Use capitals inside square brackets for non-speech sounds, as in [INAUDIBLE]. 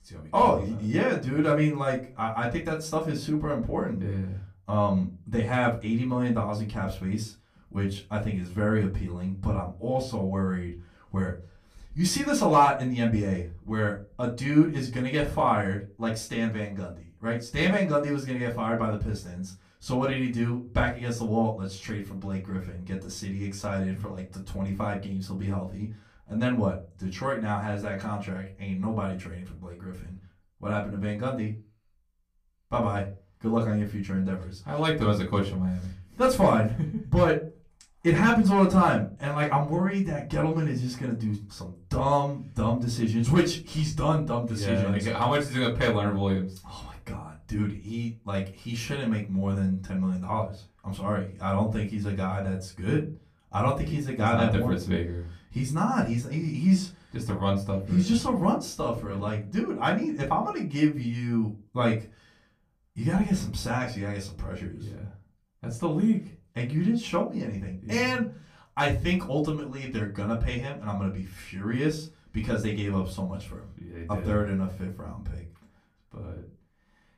So oh, yeah, dude. Yeah. I mean, like, I, I think that stuff is super important. Yeah. Um, They have $80 million in cap space, which I think is very appealing. But I'm also worried where you see this a lot in the NBA. Where a dude is going to get fired like Stan Van Gundy, right? Stan Van Gundy was going to get fired by the Pistons. So, what did he do? Back against the wall. Let's trade for Blake Griffin, get the city excited for like the 25 games he'll be healthy. And then what? Detroit now has that contract. Ain't nobody trading for Blake Griffin. What happened to Van Gundy? Bye bye. Good luck on your future endeavors. I liked him as a coach in Miami. That's fine. [LAUGHS] but it happens all the time and like i'm worried that gettleman is just gonna do some dumb dumb decisions which he's done dumb decisions yeah, like how much is he gonna pay leonard williams oh my god dude he like he shouldn't make more than 10 million dollars i'm sorry i don't think he's a guy that's good i don't think he's a guy that not the warns. fritz baker he's not he's he's just a run stuff he's just a run stuffer, a run stuffer. Yeah. like dude i need if i'm gonna give you like you gotta get some sacks you gotta get some pressures yeah that's the league and you didn't show me anything. Yeah. And I think ultimately they're gonna pay him and I'm gonna be furious because they gave up so much for him. Yeah, a did. third and a fifth round pick. But